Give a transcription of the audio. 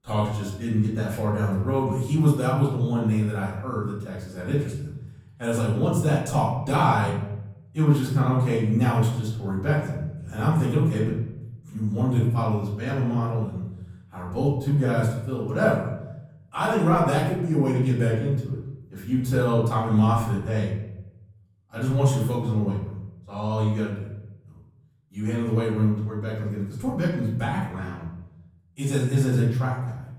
talks just didn't get that far down the road. But he was that was the one name that I had heard that Texas had interest in, and it's like once that talk died, it was just kind of okay. Now it's just Tori Beckton, and I'm thinking okay, but you wanted to follow this Bama model and. Hire both two guys to fill whatever. I think Rob, that could be a way to get back into it. If you yeah. tell Tommy Moffitt, hey, I just want you to focus on the weight room. It's all you gotta do. You, know, you handle the weight room, Tori Beckon's gonna because Tory Beckon's background is as is as a track guy.